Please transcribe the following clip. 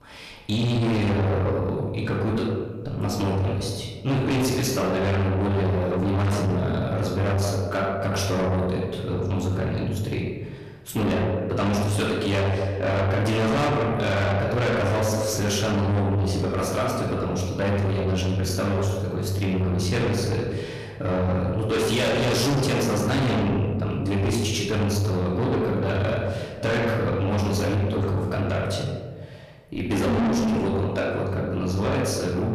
и, и какую-то там, насмотренность. Ну и, в принципе, стал, наверное, более внимательно разбираться, как, как что работает в музыкальной индустрии с нуля. Потому что все-таки я как динозавр, который оказался в совершенно новом для себя пространстве, потому что до этого я даже не представлял, что такое стриминговые сервисы. Ну, то есть я, я жил тем сознанием там, 2014 года, когда трек можно залить только во Вконтакте. И без обложки, uh-huh. вот он так вот как бы называется,